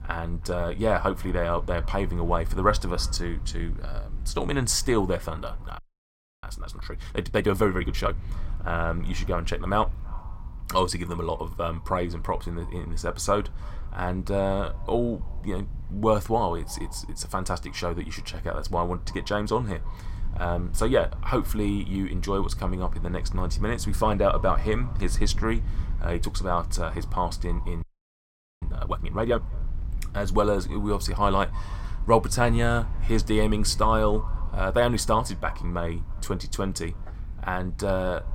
and uh, yeah, hopefully they are they're paving a way for the rest of us to to um, storm in and steal their thunder. that's no, that's not true. they do a very very good show. Um, you should go and check them out. Obviously give them a lot of um, praise and props in, the, in this episode and uh, all you know, worthwhile. It's, it's, it's a fantastic show that you should check out. That's why I wanted to get James on here. Um, so yeah, hopefully you enjoy what's coming up in the next 90 minutes. We find out about him, his history. Uh, he talks about uh, his past in, in uh, working in radio. As well as we obviously highlight Roald Britannia, his DMing style. Uh, they only started back in May 2020. And